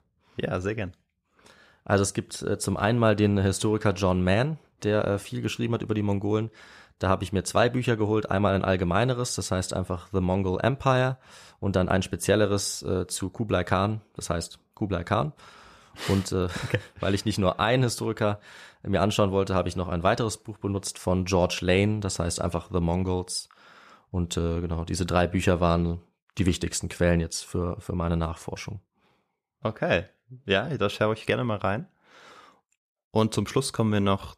Ja, sehr gern. Also es gibt äh, zum einen mal den Historiker John Mann, der äh, viel geschrieben hat über die Mongolen. Da habe ich mir zwei Bücher geholt, einmal ein allgemeineres, das heißt einfach The Mongol Empire, und dann ein spezielleres äh, zu Kublai Khan, das heißt Kublai Khan. Und äh, okay. weil ich nicht nur einen Historiker äh, mir anschauen wollte, habe ich noch ein weiteres Buch benutzt von George Lane, das heißt einfach The Mongols. Und äh, genau, diese drei Bücher waren die wichtigsten Quellen jetzt für, für meine Nachforschung. Okay. Ja, da schaue ich gerne mal rein. Und zum Schluss kommen wir noch